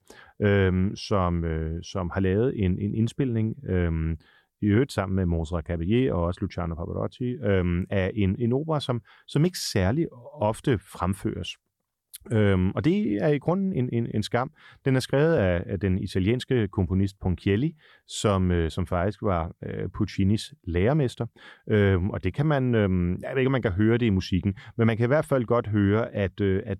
som, øh, som har lavet en, en indspilning øh, i øvrigt øh, sammen med Monserrat Caballé og også Luciano Pavarotti øh, af en, en opera, som, som ikke særlig ofte fremføres Øhm, og det er i grunden en, en, en skam den er skrevet af, af den italienske komponist Ponchielli som, øh, som faktisk var øh, Puccini's læremester øhm, og det kan man, øh, jeg ved ikke at man kan høre det i musikken men man kan i hvert fald godt høre at, øh,